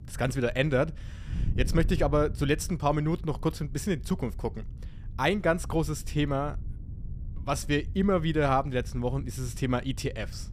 das Ganze wieder ändert. Jetzt möchte ich aber zu letzten paar Minuten noch kurz ein bisschen in die Zukunft gucken. Ein ganz großes Thema, was wir immer wieder haben die letzten Wochen, ist das Thema ETFs.